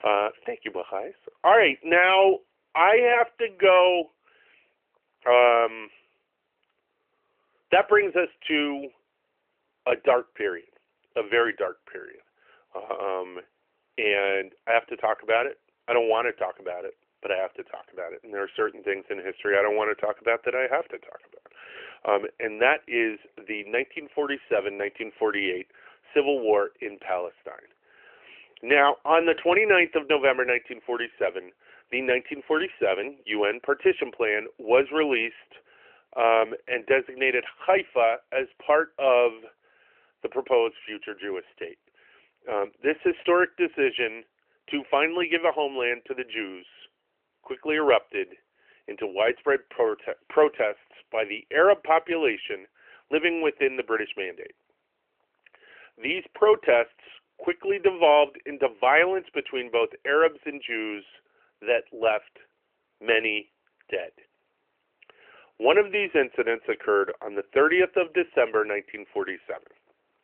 thank you, Baha'is. All right, now I have to go. Um, that brings us to a dark period, a very dark period. Um, and I have to talk about it. I don't want to talk about it, but I have to talk about it. And there are certain things in history I don't want to talk about that I have to talk about. Um, and that is the 1947 1948 Civil War in Palestine. Now, on the 29th of November 1947, the 1947 UN partition plan was released um, and designated Haifa as part of the proposed future Jewish state. Um, this historic decision to finally give a homeland to the Jews quickly erupted into widespread prote- protests by the Arab population living within the British Mandate. These protests Quickly devolved into violence between both Arabs and Jews that left many dead. One of these incidents occurred on the 30th of December 1947,